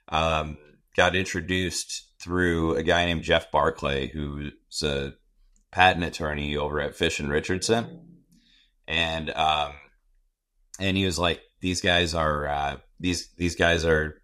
Um got introduced through a guy named Jeff Barclay, who's a patent attorney over at Fish and Richardson. And um uh, and he was like these guys are uh, these these guys are